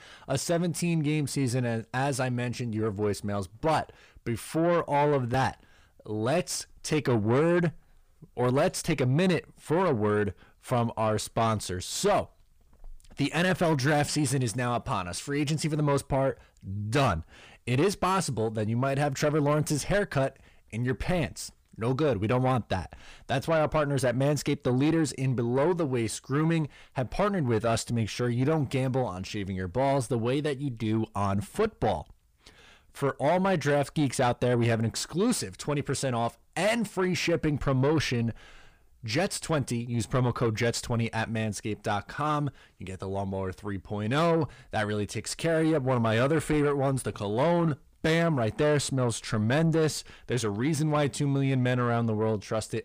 A 17 game season. And as I mentioned, your voicemails. But before all of that, let's take a word or let's take a minute for a word from our sponsors. So. The NFL draft season is now upon us. Free agency for the most part, done. It is possible that you might have Trevor Lawrence's haircut in your pants. No good. We don't want that. That's why our partners at Manscaped, the leaders in below the waist grooming, have partnered with us to make sure you don't gamble on shaving your balls the way that you do on football. For all my draft geeks out there, we have an exclusive 20% off and free shipping promotion. Jets 20, use promo code JETS20 at manscaped.com. You get the lawnmower 3.0. That really takes care of you. One of my other favorite ones, the cologne. Bam, right there. Smells tremendous. There's a reason why 2 million men around the world trust it.